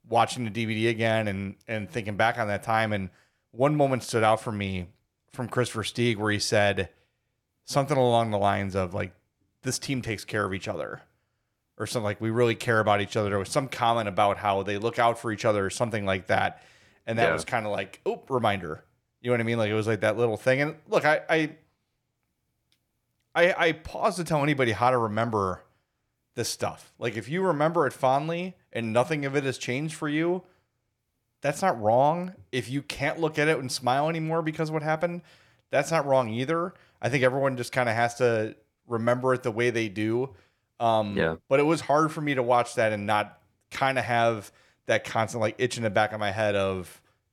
watching the DVD again and, and, thinking back on that time. And one moment stood out for me from Christopher Stieg, where he said something along the lines of like, this team takes care of each other or something. Like we really care about each other. There was some comment about how they look out for each other or something like that. And that yeah. was kind of like, Oh, reminder. You know what I mean? Like it was like that little thing. And look, I, I, I, I pause to tell anybody how to remember this stuff. Like if you remember it fondly, and nothing of it has changed for you. That's not wrong. If you can't look at it and smile anymore because of what happened, that's not wrong either. I think everyone just kind of has to remember it the way they do. Um, yeah. But it was hard for me to watch that and not kind of have that constant like itch in the back of my head of